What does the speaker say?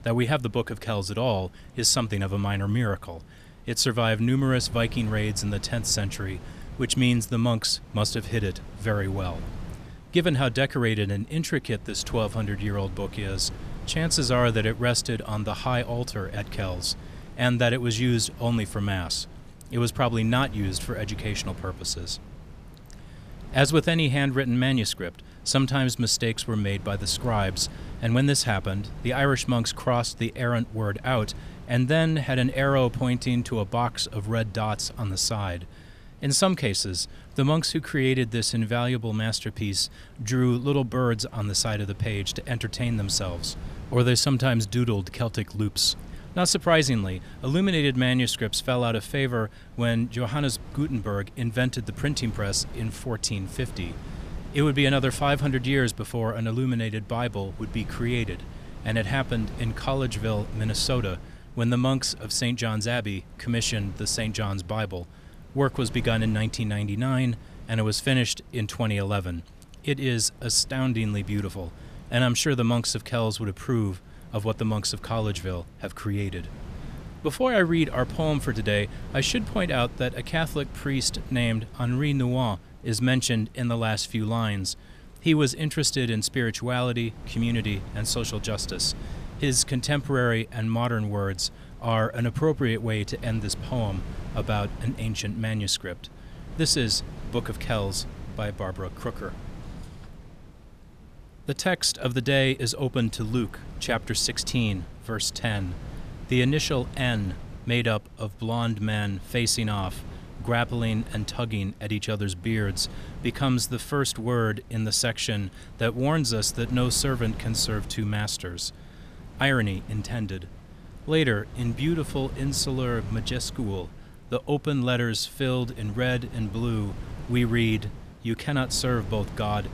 That we have the Book of Kells at all is something of a minor miracle. It survived numerous Viking raids in the 10th century, which means the monks must have hid it very well. Given how decorated and intricate this 1200-year-old book is, chances are that it rested on the high altar at Kells. And that it was used only for mass. It was probably not used for educational purposes. As with any handwritten manuscript, sometimes mistakes were made by the scribes, and when this happened, the Irish monks crossed the errant word out and then had an arrow pointing to a box of red dots on the side. In some cases, the monks who created this invaluable masterpiece drew little birds on the side of the page to entertain themselves, or they sometimes doodled Celtic loops. Not surprisingly, illuminated manuscripts fell out of favor when Johannes Gutenberg invented the printing press in 1450. It would be another 500 years before an illuminated Bible would be created, and it happened in Collegeville, Minnesota, when the monks of St. John's Abbey commissioned the St. John's Bible. Work was begun in 1999 and it was finished in 2011. It is astoundingly beautiful, and I'm sure the monks of Kells would approve of what the monks of Collegeville have created. Before I read our poem for today, I should point out that a Catholic priest named Henri Nouant is mentioned in the last few lines. He was interested in spirituality, community, and social justice. His contemporary and modern words are an appropriate way to end this poem about an ancient manuscript. This is Book of Kells by Barbara Crooker. The text of the day is open to Luke chapter 16, verse 10. The initial N, made up of blond men facing off, grappling and tugging at each other's beards, becomes the first word in the section that warns us that no servant can serve two masters irony intended later in beautiful insular majuscule the open letters filled in red and blue we read you cannot serve both god